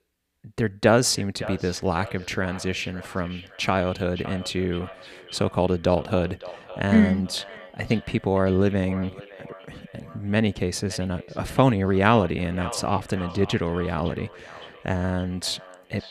there does seem to be this lack of transition from childhood into so-called adulthood and mm. i think people are living in many cases in a, a phony reality and that's often a digital reality and it